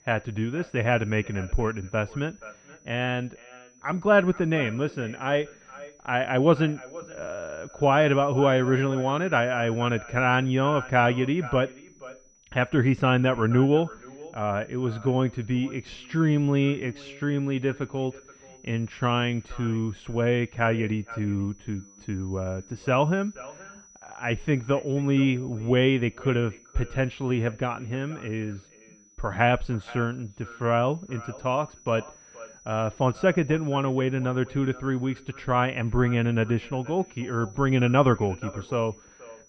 had to do this. They had to make an important investment. And I'm glad with the name. Listen, I I, I wasn't uh, quiet about who I originally wanted. I, I wanted Carano of Cagliari. But after he signed that renewal... Uh, it was going to be extremely extremely difficult in trying to sway Cagliari to to to uh, to sell him I think the only way they could have potentially have gotten him is perhaps in certain DeFrail into talks but uh, Fonseca didn't want to wait another two to three weeks to try and bring in an additional goalkeeper or bring in another goalkeeper so